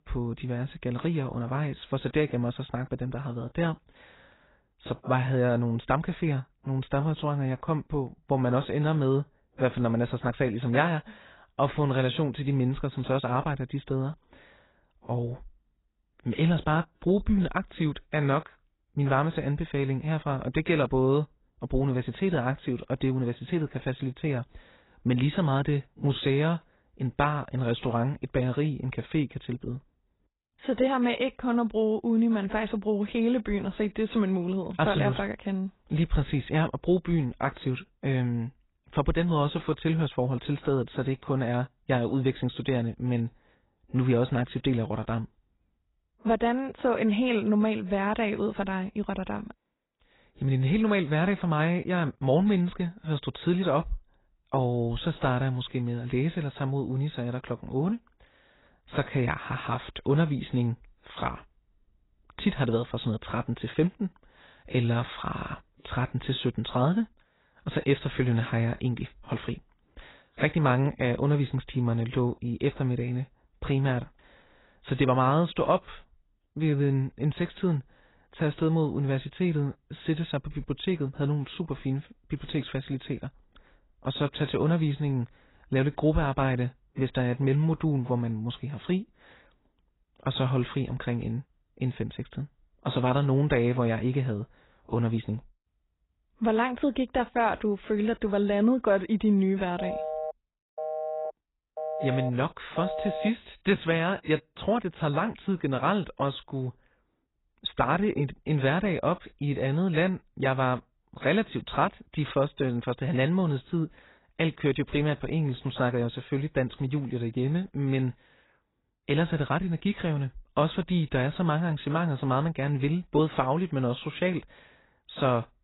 på diverse gallerier undervejs, for så der kan mig også at snakke med dem, der har været der. Så var, havde jeg nogle stamcaféer, nogle stamrestauranter, jeg kom på, hvor man også ender med, i hvert fald når man er så snaksalig som jeg er, at få en relation til de mennesker, som så også arbejder de steder. Og ellers bare at bruge byen aktivt, er nok min varmeste anbefaling herfra. Og det gælder både at bruge universitetet aktivt, og det universitetet kan facilitere, men lige så meget det museer, en bar, en restaurant, et bageri, en café kan tilbyde. Så det her med ikke kun at bruge uni, men faktisk at bruge hele byen og se det som en mulighed, for at folk er, for at kende. Lige præcis. Ja, at bruge byen aktivt. Øhm, for på den måde også at få tilhørsforhold til stedet, så det ikke kun er, jeg er udvekslingsstuderende, men nu er jeg også en aktiv del af Rotterdam. Hvordan så en helt normal hverdag ud for dig i Rotterdam? Jamen, en helt normal hverdag for mig. Jeg er morgenmenneske, så jeg står tidligt op og så starter jeg måske med at læse eller tage mod uni, så er der klokken 8. Så kan jeg have haft undervisning fra, tit har det været fra sådan noget 13 til 15, eller fra 13 til 17.30. Og så efterfølgende har jeg egentlig holdt fri. Rigtig mange af undervisningstimerne lå i eftermiddagene primært. Så det var meget at stå op ved en, en tiden tage afsted mod universitetet, sætte sig på biblioteket, havde nogle super fine biblioteksfaciliteter, og så tage til undervisningen, lave lidt gruppearbejde, hvis der er et mellemmodul, hvor man måske har fri. Og så holde fri omkring en fem Og så var der nogle dage, hvor jeg ikke havde undervisning. Hvor lang tid gik der før, du følte, at du var landet godt i din nye hverdag? Jamen nok først til sidst, desværre. Jeg tror, det tager lang tid generelt at skulle starte en hverdag op i et andet land. Jeg var relativt træt de første, den første halvand måneds tid. Alt kørte jo primært på engelsk, nu snakker jeg jo selvfølgelig dansk med Julie derhjemme, men ellers er det ret energikrævende. Også fordi der er så mange arrangementer, så meget man gerne vil, både fagligt, men også socialt. Så